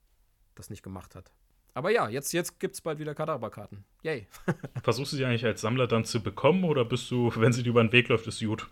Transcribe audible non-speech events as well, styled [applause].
das nicht gemacht hat. Aber ja, jetzt jetzt gibt's bald wieder Kadabra Karten. Yay. [laughs] Versuchst du sie eigentlich als Sammler dann zu bekommen oder bist du wenn sie dir über den Weg läuft, ist gut?